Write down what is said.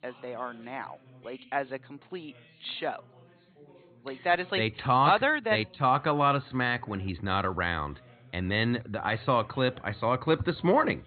as they are now. Like as a complete show, like that is like they talk, other. Than- they talk a lot of smack when he's not around. And then the, I saw a clip. I saw a clip this morning